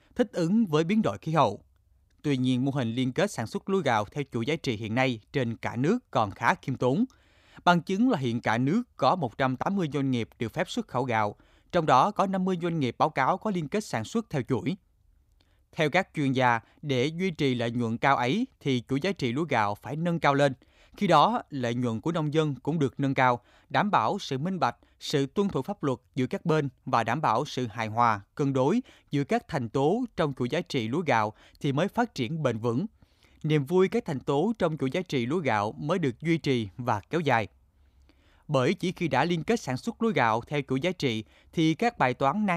thích ứng với biến đổi khí hậu Tuy nhiên, mô hình liên kết sản xuất lúa gạo theo chuỗi giá trị hiện nay trên cả nước còn khá khiêm tốn. Bằng chứng là hiện cả nước có 180 doanh nghiệp được phép xuất khẩu gạo, trong đó có 50 doanh nghiệp báo cáo có liên kết sản xuất theo chuỗi. Theo các chuyên gia, để duy trì lợi nhuận cao ấy thì chuỗi giá trị lúa gạo phải nâng cao lên khi đó, lợi nhuận của nông dân cũng được nâng cao, đảm bảo sự minh bạch, sự tuân thủ pháp luật giữa các bên và đảm bảo sự hài hòa, cân đối giữa các thành tố trong chuỗi giá trị lúa gạo thì mới phát triển bền vững. Niềm vui các thành tố trong chuỗi giá trị lúa gạo mới được duy trì và kéo dài. Bởi chỉ khi đã liên kết sản xuất lúa gạo theo chuỗi giá trị thì các bài toán